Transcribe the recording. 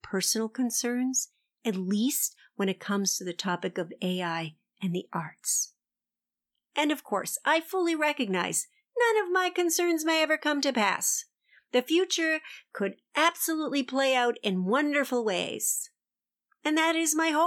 personal concerns at least when it comes to the topic of ai and the arts and of course i fully recognize none of my concerns may ever come to pass the future could absolutely play out in wonderful ways and that is my